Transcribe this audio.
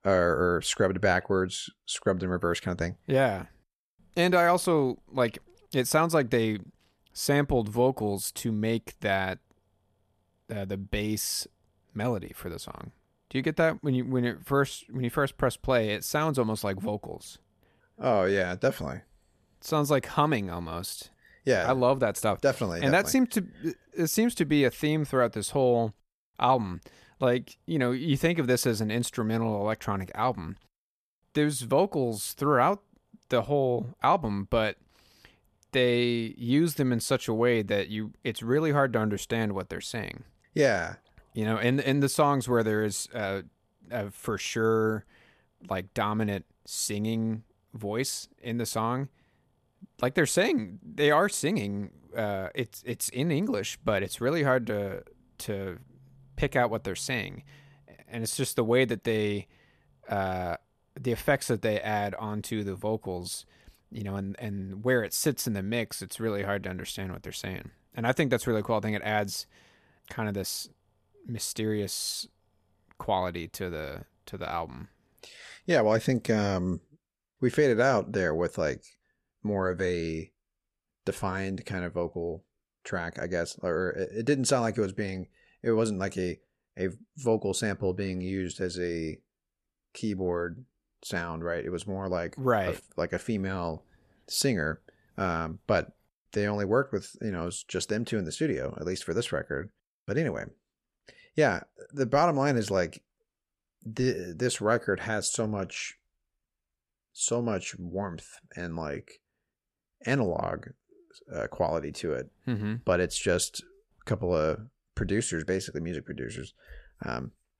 or, or scrubbed backwards scrubbed in reverse kind of thing yeah and i also like it sounds like they sampled vocals to make that uh, the bass melody for the song do you get that when you when it first when you first press play it sounds almost like vocals oh yeah definitely it sounds like humming almost yeah. I love that stuff. Definitely. And definitely. that seems to it seems to be a theme throughout this whole album. Like, you know, you think of this as an instrumental electronic album. There's vocals throughout the whole album, but they use them in such a way that you it's really hard to understand what they're saying. Yeah. You know, in in the songs where there is a, a for sure like dominant singing voice in the song like they're saying, they are singing, uh it's it's in English, but it's really hard to to pick out what they're saying. And it's just the way that they uh the effects that they add onto the vocals, you know, and, and where it sits in the mix, it's really hard to understand what they're saying. And I think that's really cool. I think it adds kind of this mysterious quality to the to the album. Yeah, well I think um we faded out there with like more of a defined kind of vocal track I guess or it didn't sound like it was being it wasn't like a a vocal sample being used as a keyboard sound right it was more like right. a, like a female singer um, but they only worked with you know it's just them two in the studio at least for this record but anyway yeah the bottom line is like th- this record has so much so much warmth and like Analog uh, quality to it, mm-hmm. but it's just a couple of producers, basically music producers, um,